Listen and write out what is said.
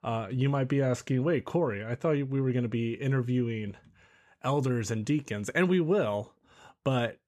Uh, you might be asking, "Wait, Corey, I thought we were going to be interviewing elders and deacons, and we will." But